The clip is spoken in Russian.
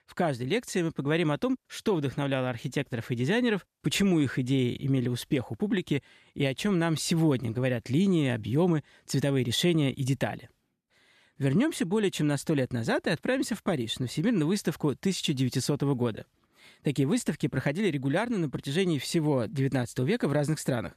В каждой лекции мы поговорим о том, что вдохновляло архитекторов и дизайнеров, почему их идеи имели успех у публики и о чем нам сегодня говорят линии, объемы, цветовые решения и детали. Вернемся более чем на сто лет назад и отправимся в Париж на Всемирную выставку 1900 года. Такие выставки проходили регулярно на протяжении всего 19 века в разных странах.